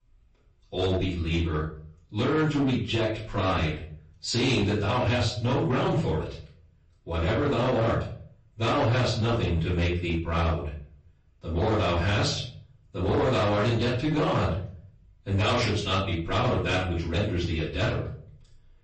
O believer, Learn to reject pride, seeing that thou hast no ground for it. Whatever thou art, thou hast nothing to make thee proud. The more thou hast, the more thou art in debt to God, and thou shouldst not be proud of that which renders thee a debtor.